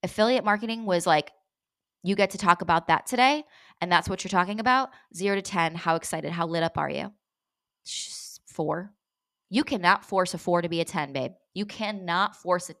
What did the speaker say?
affiliate marketing was like you get to talk about that today, and that's what you're talking about, zero to 10. How excited? How lit up are you? 4. You cannot force a 4 to be a 10, babe. You cannot force it.